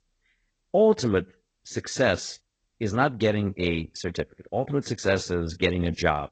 ultimate success is not getting a certificate, ultimate success is getting a job